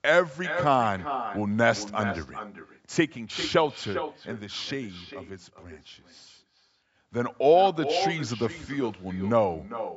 every kind will nest under it taking shelter in the shade of its branches then all the trees of the field will know